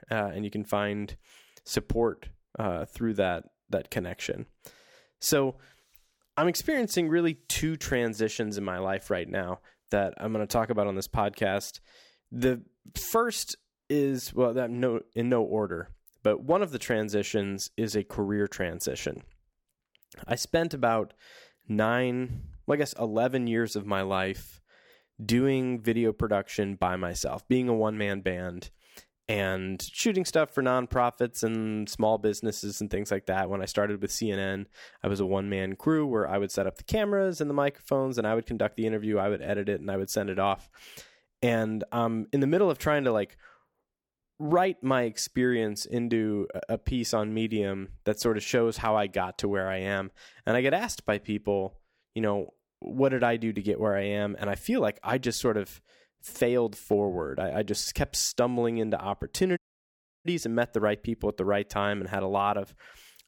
and you can find support uh, through that that connection. So, I'm experiencing really two transitions in my life right now that I'm going to talk about on this podcast. The first is well, that no in no order, but one of the transitions is a career transition. I spent about nine. Well, I guess 11 years of my life doing video production by myself, being a one-man band and shooting stuff for nonprofits and small businesses and things like that. When I started with CNN, I was a one-man crew where I would set up the cameras and the microphones and I would conduct the interview, I would edit it and I would send it off. And I'm um, in the middle of trying to like write my experience into a piece on Medium that sort of shows how I got to where I am. And I get asked by people, you know, what did I do to get where I am? And I feel like I just sort of failed forward. I, I just kept stumbling into opportunities and met the right people at the right time and had a lot of